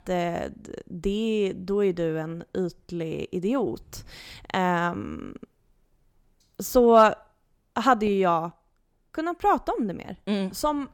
eh, det, då är du en ytlig idiot. Eh, så hade ju jag kunnat prata om det mer. Mm. Som